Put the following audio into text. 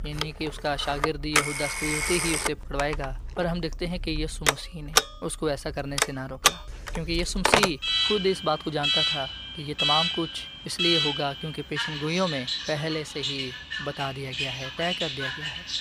یعنی کہ اس کا دسکری ہوتے ہی اسے پکڑوائے گا پر ہم دیکھتے ہیں کہ یسم مسیح نے اس کو ایسا کرنے سے نہ روکا یس مسیح خود اس بات کو جانتا تھا کہ یہ تمام کچھ اس لیے ہوگا کیونکہ پیشن گوئیوں میں پہلے سے ہی بتا دیا گیا ہے طے کر دیا گیا ہے